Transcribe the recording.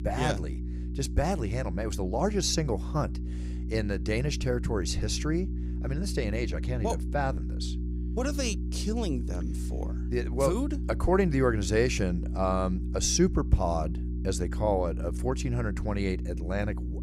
badly yeah. just badly handled man it was the largest single hunt in the danish territory's history i mean in this day and age i can't well, even fathom this what are they killing them for the, well, food according to the organization um, a super pod as they call it a 1428 atlantic